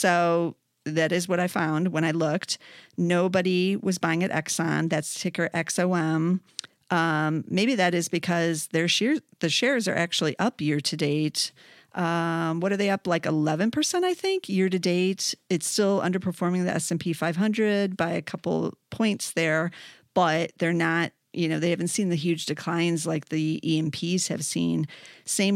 So that is what I found when I looked. Nobody was buying at Exxon. That's ticker XOM. Um, maybe that is because their shares—the shares—are actually up year to date. Um, what are they up like eleven percent? I think year to date. It's still underperforming the S and P five hundred by a couple points there, but they're not. You know, they haven't seen the huge declines like the EMPS have seen.